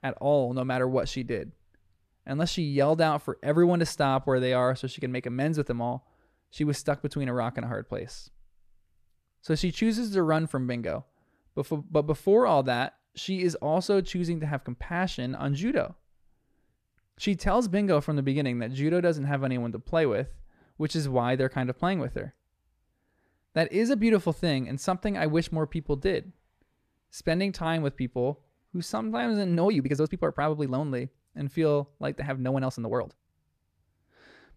at all, no matter what she did. Unless she yelled out for everyone to stop where they are so she can make amends with them all, she was stuck between a rock and a hard place. So she chooses to run from bingo. But before all that, she is also choosing to have compassion on judo. She tells Bingo from the beginning that Judo doesn't have anyone to play with, which is why they're kind of playing with her. That is a beautiful thing and something I wish more people did. Spending time with people who sometimes annoy you because those people are probably lonely and feel like they have no one else in the world.